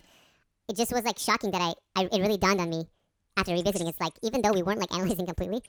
it just was like shocking that i, I it really dawned on me after revisiting it's like even though we weren't like analyzing completely